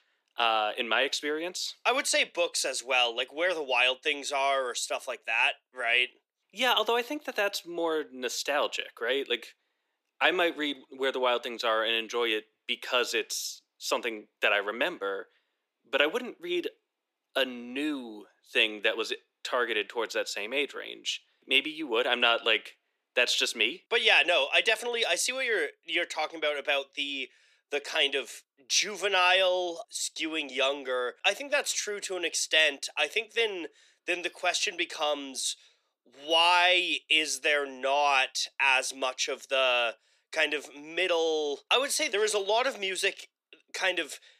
uh, in my experience i would say books as well like where the wild things are or stuff like that right yeah although i think that that's more nostalgic right like i might read where the wild things are and enjoy it because it's something that i remember but i wouldn't read a new thing that was targeted towards that same age range. Maybe you would. I'm not like that's just me. But yeah, no, I definitely I see what you're you're talking about about the the kind of juvenile skewing younger. I think that's true to an extent. I think then then the question becomes why is there not as much of the kind of middle I would say there is a lot of music kind of